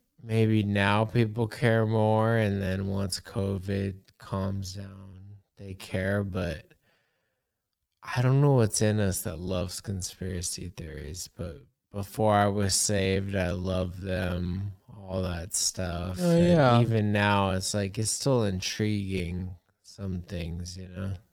maybe now people care more. And then once COVID calms down, they care. But I don't know what's in us that loves conspiracy theories. But before I was saved, I love them, all that stuff. Oh, and yeah. Even now, it's like it's still intriguing, some things, you know?